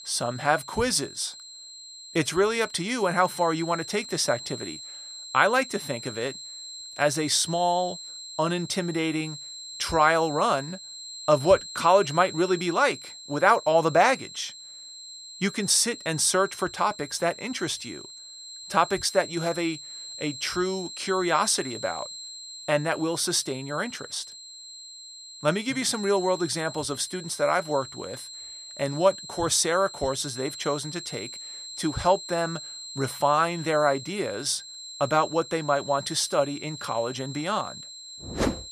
Some have quizzes. It's really up to you and how far you want to take this activity. I like to think of it as a small, unintimidating trial run. Of what college might really be like without all the baggage. You can sit and search for topics that interest you, topics that you have a, a true curiosity about, and that will sustain your interest. Let me give you some real world examples of students that I've worked with and what Coursera courses they've chosen to take to help them refine their ideas about what they might want to study in college and beyond.